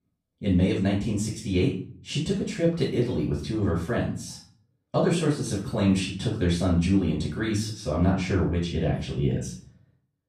In May of 1968, she took a trip to Italy with two of her friends. Other sources have claimed she took their son Julian to Greece, so I'm not sure which it actually is.